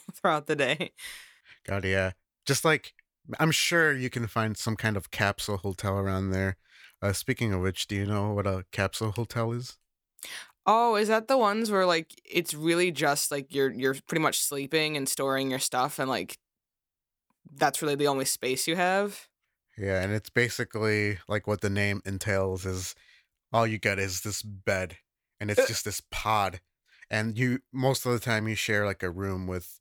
throughout the day god yeah just like i'm sure you can find some kind of capsule hotel around there uh speaking of which do you know what a capsule hotel is oh is that the ones where like it's really just like you're you're pretty much sleeping and storing your stuff and like that's really the only space you have yeah and it's basically like what the name entails is all you get is this bed and it's just this pod and you most of the time you share like a room with